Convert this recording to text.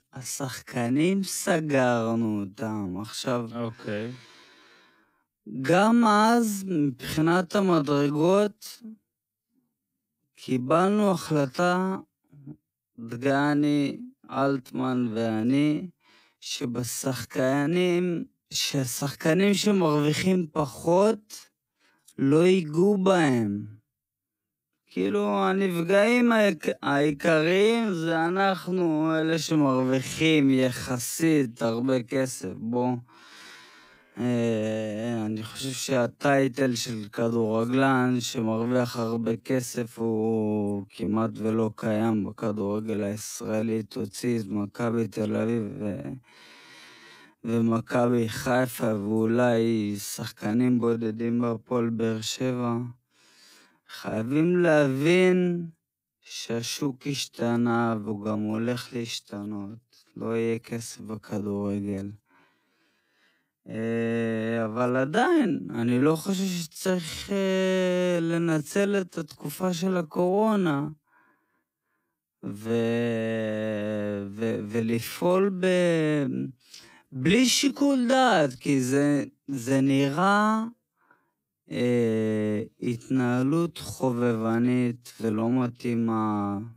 השחקנים סגרנו אותם. עכשיו... Okay. גם אז, מבחינת המדרגות, קיבלנו החלטה, דגני, אלטמן ואני, שבשחקנים, שהשחקנים שמרוויחים פחות, לא ייגעו בהם. כאילו, הנפגעים העיק, העיקריים זה אנחנו, אלה שמרוויחים יחסית הרבה כסף. בוא, אה, אני חושב שהטייטל של כדורגלן שמרוויח הרבה כסף הוא כמעט ולא קיים בכדורגל הישראלי, הוציא את מכבי תל אביב ו- ומכבי חיפה, ואולי שחקנים בודדים בפועל באר שבע. חייבים להבין שהשוק השתנה והוא גם הולך להשתנות, לא יהיה כסף בכדורג Uh, אבל עדיין, אני לא חושב שצריך uh, לנצל את התקופה של הקורונה ו- ו- ולפעול ב- בלי שיקול דעת, כי זה, זה נראה uh, התנהלות חובבנית ולא מתאימה,